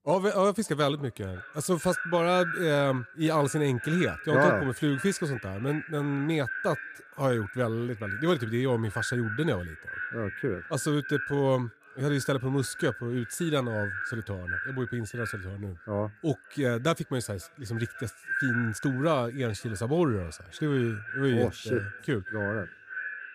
Ja, jag fiskar väldigt mycket. Alltså, fast bara eh, i all sin enkelhet. Jag har inte ja, hållit på ja. med flugfisk och sånt där. Men, men metat har jag gjort väldigt, väldigt Det var typ det jag och min farsa gjorde när jag var liten. Ja, kul. Alltså ute på, jag hade ju stället på Muska på utsidan av Södertörn. Jag bor ju på insidan av Södertörn nu. Ja. Och eh, där fick man ju såhär liksom, riktiga, fin enkilos abborrar och, och så, här. så det var ju, ju oh, jättekul.